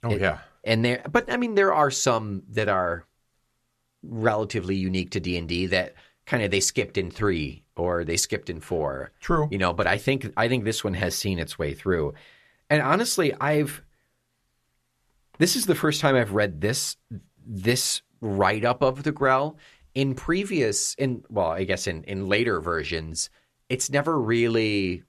And there but I mean there are some that are relatively unique to D&D that Kind of, they skipped in three or they skipped in four. True, you know. But I think I think this one has seen its way through. And honestly, I've this is the first time I've read this this write up of the Grell. In previous, in well, I guess in in later versions, it's never really